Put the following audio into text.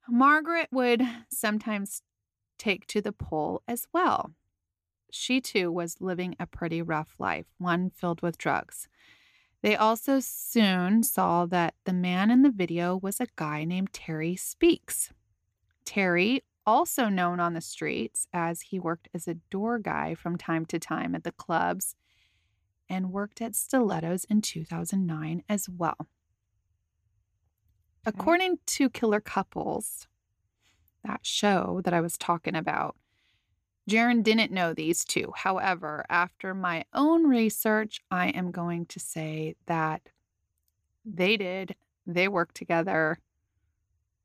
Margaret would sometimes take to the pole as well she too was living a pretty rough life one filled with drugs they also soon saw that the man in the video was a guy named Terry speaks terry also known on the streets as he worked as a door guy from time to time at the clubs and worked at stilettos in 2009 as well According to Killer Couples, that show that I was talking about, Jaron didn't know these two. However, after my own research, I am going to say that they did. They worked together.